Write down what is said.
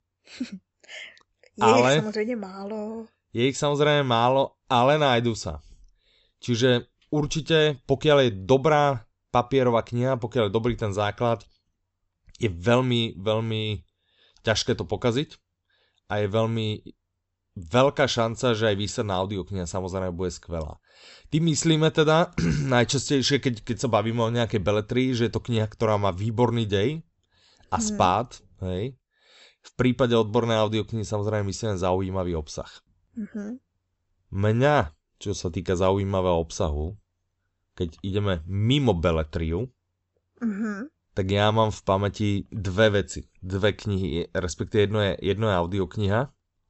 je, ale ich je ich samozrejme málo. Je jich samozřejmě málo, ale najdu sa. Čiže určite, pokiaľ je dobrá papierová kniha, pokiaľ je dobrý ten základ, je veľmi, veľmi ťažké to pokaziť a je veľmi veľká šanca, že aj výsledná audiokniha samozrejme bude skvelá. Ty myslíme teda najčastejšie, keď, keď sa bavíme o nejakej beletrii, že je to kniha, ktorá má výborný dej a spád. Mm. V prípade odbornej audioknihy samozrejme myslíme zaujímavý obsah. Mm-hmm. Mňa, čo sa týka zaujímavého obsahu, keď ideme mimo beletriu... Mm-hmm tak ja mám v pamäti dve veci, dve knihy, respektive jedno je, jedno je audiokniha